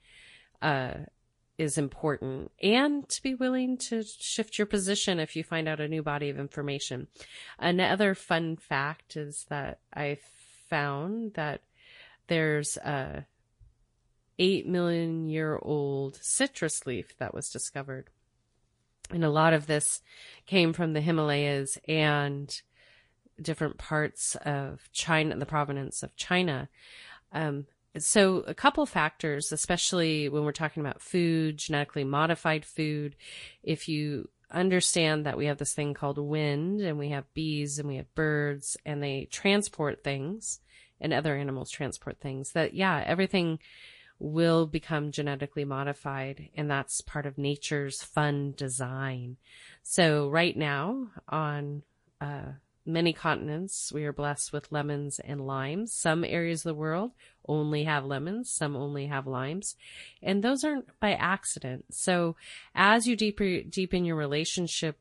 uh is important and to be willing to shift your position if you find out a new body of information another fun fact is that i found that there's a 8 million year old citrus leaf that was discovered and a lot of this came from the himalayas and different parts of china the provenance of china um so, a couple factors, especially when we're talking about food, genetically modified food. If you understand that we have this thing called wind and we have bees and we have birds and they transport things and other animals transport things, that yeah, everything will become genetically modified and that's part of nature's fun design. So, right now on, uh, many continents we are blessed with lemons and limes some areas of the world only have lemons some only have limes and those aren't by accident so as you deepen deep your relationship